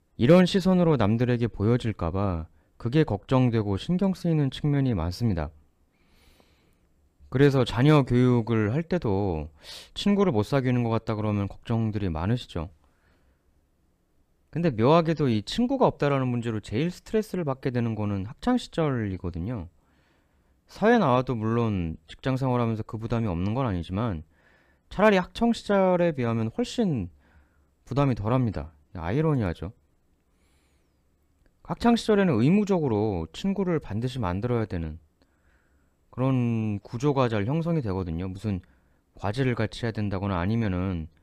이런 시선으로 남들에게 보여질까봐 그게 걱정되고 신경 쓰이는 측면이 많습니다. 그래서 자녀 교육을 할 때도 친구를 못 사귀는 것 같다 그러면 걱정들이 많으시죠. 근데 묘하게도 이 친구가 없다라는 문제로 제일 스트레스를 받게 되는 거는 학창시절이거든요. 사회 나와도 물론 직장생활 하면서 그 부담이 없는 건 아니지만 차라리 학창시절에 비하면 훨씬 부담이 덜합니다 아이러니하죠 학창시절에는 의무적으로 친구를 반드시 만들어야 되는 그런 구조가 잘 형성이 되거든요 무슨 과제를 같이 해야 된다거나 아니면은